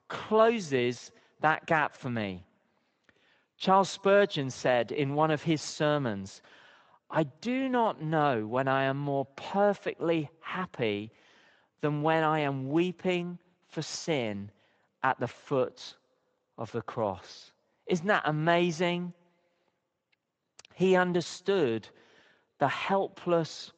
closes that gap for me. Charles Spurgeon said in one of his sermons, I do not know when I am more perfectly happy. Than when I am weeping for sin at the foot of the cross. Isn't that amazing? He understood the helpless